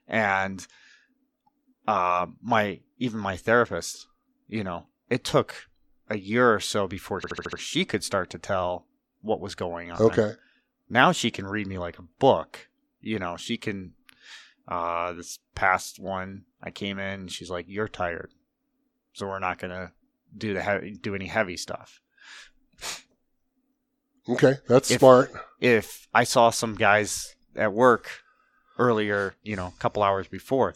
and uh my even my therapist, you know, it took a year or so before she could start to tell what was going on okay, and now she can read me like a book, you know she can. Uh, this past one, I came in. And she's like, "You're tired, so we're not gonna do the heavy do any heavy stuff." Okay, that's if, smart. If I saw some guys at work earlier, you know, a couple hours before,